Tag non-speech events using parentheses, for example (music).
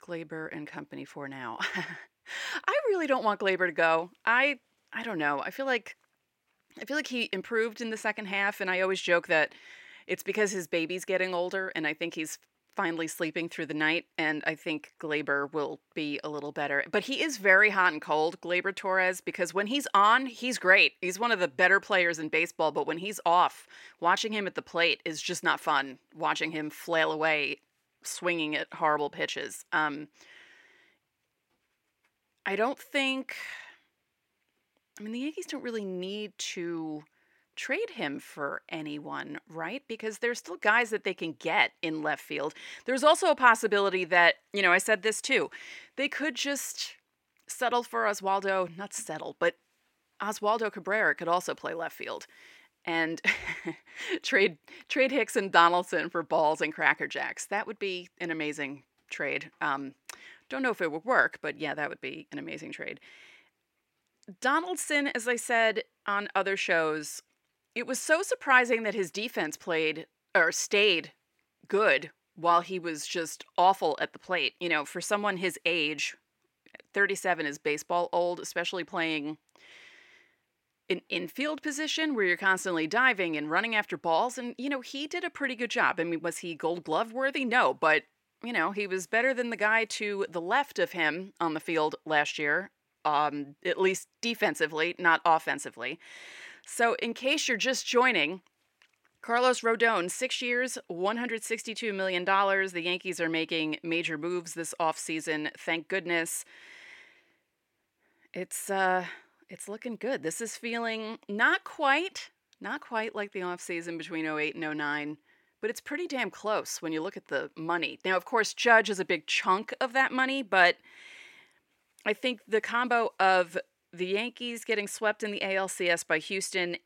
Glaber and company for now? (laughs) I really don't want Glaber to go. I, I don't know. I feel like, I feel like he improved in the second half. And I always joke that it's because his baby's getting older, and I think he's finally sleeping through the night, and I think Glaber will be a little better. But he is very hot and cold, Glaber Torres, because when he's on, he's great. He's one of the better players in baseball, but when he's off, watching him at the plate is just not fun. Watching him flail away, swinging at horrible pitches. Um, I don't think. I mean, the Yankees don't really need to trade him for anyone right because there's still guys that they can get in left field there's also a possibility that you know i said this too they could just settle for oswaldo not settle but oswaldo cabrera could also play left field and (laughs) trade trade hicks and donaldson for balls and crackerjacks that would be an amazing trade um, don't know if it would work but yeah that would be an amazing trade donaldson as i said on other shows it was so surprising that his defense played or stayed good while he was just awful at the plate. You know, for someone his age, 37 is baseball old, especially playing in infield position where you're constantly diving and running after balls and you know, he did a pretty good job. I mean, was he gold glove worthy? No, but you know, he was better than the guy to the left of him on the field last year, um at least defensively, not offensively. So in case you're just joining, Carlos Rodon 6 years, 162 million dollars, the Yankees are making major moves this offseason, thank goodness. It's uh it's looking good. This is feeling not quite not quite like the offseason between 08 and 09, but it's pretty damn close when you look at the money. Now, of course, Judge is a big chunk of that money, but I think the combo of the Yankees getting swept in the ALCS by Houston